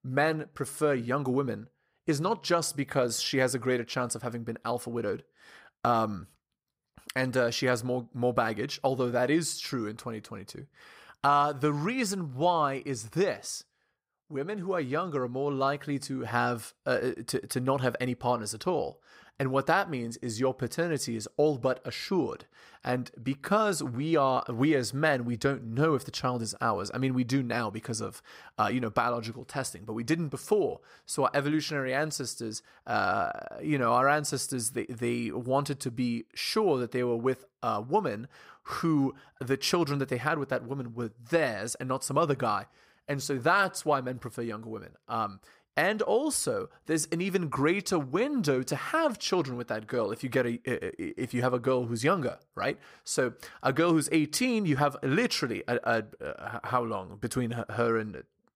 men prefer younger women is not just because she has a greater chance of having been alpha widowed um, and uh, she has more, more baggage although that is true in 2022 uh, the reason why is this Women who are younger are more likely to have uh, to, to not have any partners at all, and what that means is your paternity is all but assured. And because we are we as men, we don't know if the child is ours. I mean, we do now because of uh, you know biological testing, but we didn't before. So our evolutionary ancestors, uh, you know, our ancestors, they, they wanted to be sure that they were with a woman, who the children that they had with that woman were theirs and not some other guy. And so that's why men prefer younger women. Um, and also, there's an even greater window to have children with that girl if you get a, if you have a girl who's younger, right? So a girl who's 18, you have literally a, a, a, how long between her and